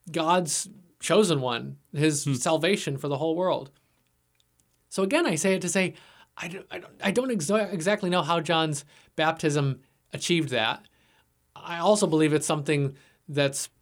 God's chosen one, his hmm. salvation for the whole world. So again, I say it to say, I don't exactly know how John's baptism. Achieved that. I also believe it's something that's